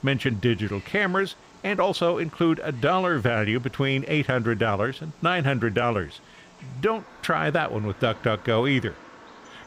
mention digital cameras and also include a dollar value between $800 and $900. Don't try that one with DuckDuckGo either